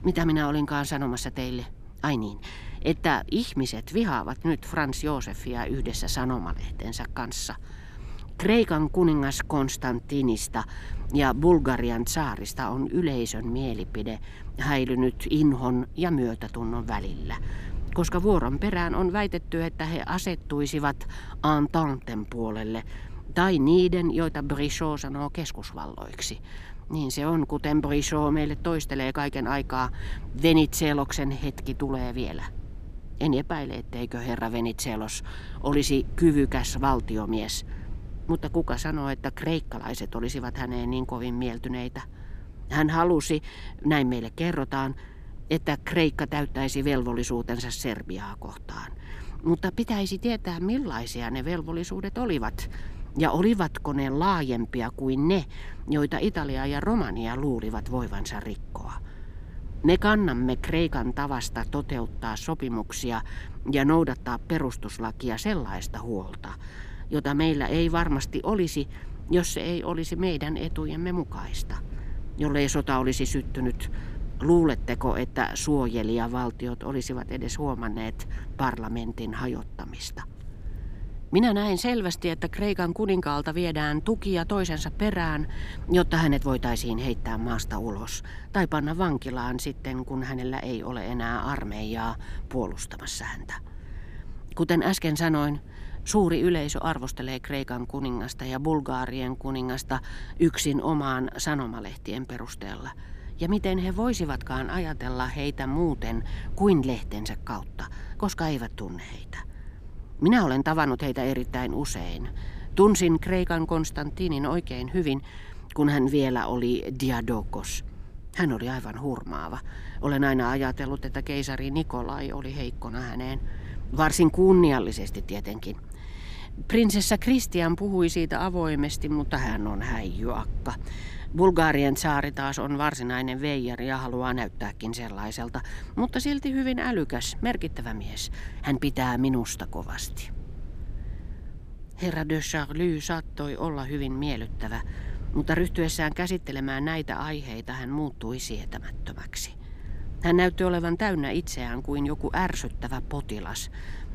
mitä minä olinkaan sanomassa teille? Ai niin, että ihmiset vihaavat nyt Frans Joosefia yhdessä sanomalehtensä kanssa. Kreikan kuningas Konstantinista ja Bulgarian tsaarista on yleisön mielipide häilynyt inhon ja myötätunnon välillä, koska vuoron perään on väitetty, että he asettuisivat Antanten puolelle – tai niiden, joita Brichot sanoo keskusvalloiksi. Niin se on, kuten Brichot meille toistelee kaiken aikaa, Venitseloksen hetki tulee vielä. En epäile, etteikö herra Venitselos olisi kyvykäs valtiomies, mutta kuka sanoo, että kreikkalaiset olisivat häneen niin kovin mieltyneitä. Hän halusi, näin meille kerrotaan, että Kreikka täyttäisi velvollisuutensa Serbiaa kohtaan. Mutta pitäisi tietää, millaisia ne velvollisuudet olivat, ja olivatko ne laajempia kuin ne, joita Italia ja Romania luulivat voivansa rikkoa? Ne kannamme Kreikan tavasta toteuttaa sopimuksia ja noudattaa perustuslakia sellaista huolta, jota meillä ei varmasti olisi, jos se ei olisi meidän etujemme mukaista. Jollei sota olisi syttynyt, luuletteko, että suojelijavaltiot olisivat edes huomanneet parlamentin hajottamista? Minä näen selvästi, että Kreikan kuninkaalta viedään tukia toisensa perään, jotta hänet voitaisiin heittää maasta ulos tai panna vankilaan sitten, kun hänellä ei ole enää armeijaa puolustamassa häntä. Kuten äsken sanoin, suuri yleisö arvostelee Kreikan kuningasta ja Bulgaarien kuningasta yksin omaan sanomalehtien perusteella. Ja miten he voisivatkaan ajatella heitä muuten kuin lehtensä kautta, koska eivät tunne heitä. Minä olen tavannut heitä erittäin usein. Tunsin Kreikan Konstantinin oikein hyvin, kun hän vielä oli Diadokos. Hän oli aivan hurmaava. Olen aina ajatellut, että keisari Nikolai oli heikkona häneen. Varsin kunniallisesti tietenkin. Prinsessa Christian puhui siitä avoimesti, mutta hän on häijyakka. Bulgarien saari taas on varsinainen veijari ja haluaa näyttääkin sellaiselta, mutta silti hyvin älykäs, merkittävä mies. Hän pitää minusta kovasti. Herra de Charly saattoi olla hyvin miellyttävä, mutta ryhtyessään käsittelemään näitä aiheita hän muuttui sietämättömäksi. Hän näytti olevan täynnä itseään kuin joku ärsyttävä potilas,